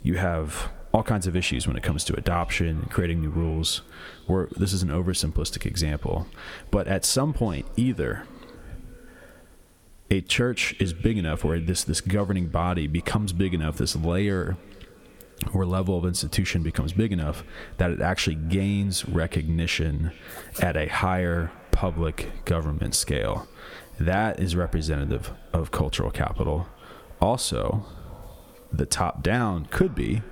you have all kinds of issues when it comes to adoption and creating new rules. We're, this is an oversimplistic example. But at some point, either a church is big enough where this, this governing body becomes big enough, this layer or level of institution becomes big enough that it actually gains recognition at a higher public government scale that is representative of cultural capital also the top down could be